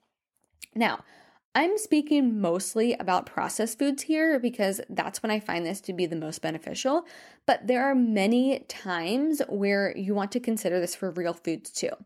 Now, I'm speaking mostly about processed foods here because that's when I find this to be the most beneficial. But there are many times where you want to consider this for real foods too.